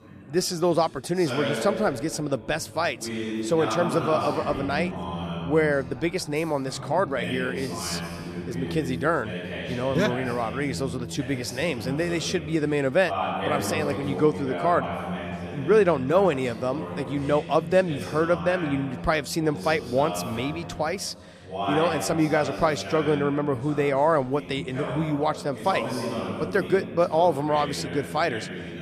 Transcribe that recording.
this this is those opportunities where you sometimes get some of the best fights. So, in terms of a, of, a, of a night where the biggest name on this card right here is is Mackenzie Dern, you know, and yeah. Marina Rodriguez, those are the two biggest names, and they they should be the main event. But I'm saying, like, when you go through the card. You really don't know any of them. Like you know of them, you've heard of them, and you probably have seen them fight once, maybe twice. You know, and some of you guys are probably struggling to remember who they are and what they and who you watch them fight. But they're good. But all of them are obviously good fighters.